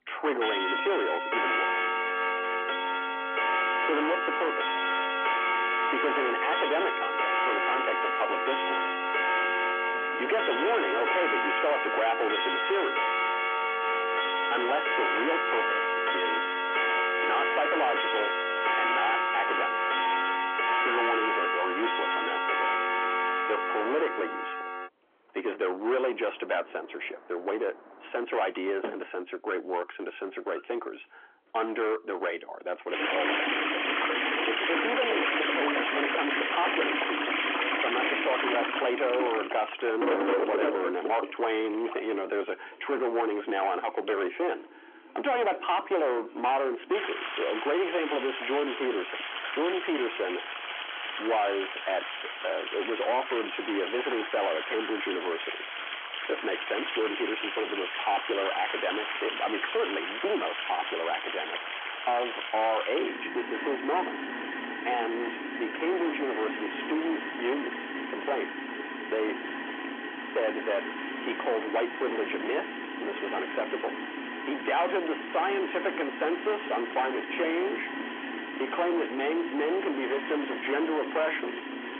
triggering materials even worse so then what's the purpose because in an academic context or in a context of public discourse you get the warning okay but you still have to grapple with the material unless the real purpose is not psychological and not academic trigger warnings are, are useless on that regard they're politically useful because they're really just about censorship they're way to censor ideas and to censor great works and to censor great thinkers under the radar that's what it's all about it's, it's even the case when it comes to popular speakers so i'm not just talking about plato or augustine or whatever and mark twain you know there's a trigger warnings now on huckleberry finn i'm talking about popular modern speakers a great example of this jordan peterson jordan peterson was at uh, was offered to be a visiting fellow at Cambridge University. This makes sense. Jordan Peterson is one of the most popular academics. It, I mean, certainly the most popular academic of our age. This is his moment. And the Cambridge University Student Union complained. They said that he called white privilege a myth, and this was unacceptable. He doubted the scientific consensus on climate change he claimed that men, men can be victims of gender oppression